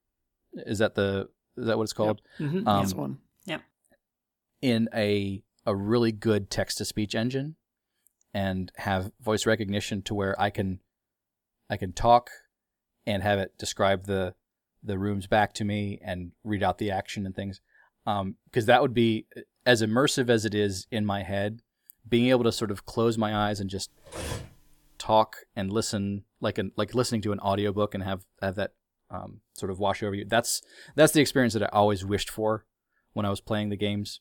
Is that the is that what it's called? Yes, mm-hmm. um, one. Yep. In a, a really good text to speech engine, and have voice recognition to where I can I can talk and have it describe the the rooms back to me and read out the action and things um because that would be as immersive as it is in my head being able to sort of close my eyes and just talk and listen like an, like listening to an audiobook and have have that um sort of wash over you that's that's the experience that I always wished for when I was playing the games